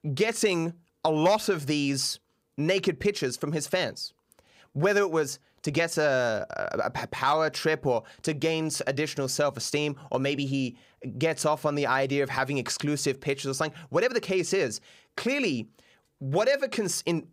getting a lot of these naked pictures from his fans, whether it was to get a, a, a power trip or to gain additional self esteem, or maybe he gets off on the idea of having exclusive pictures or something, whatever the case is, clearly whatever cons- in-